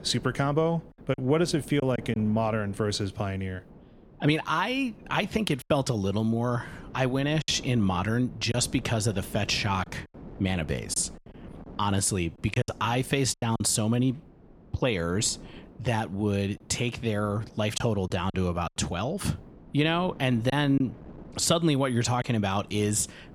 super combo, but what does it feel like in modern versus Pioneer? I mean, I I think it felt a little more I ish in modern, just because of the fetch shock mana base. Honestly, because I faced down so many players that would take their life total down to about twelve, you know, and then suddenly what you're talking about is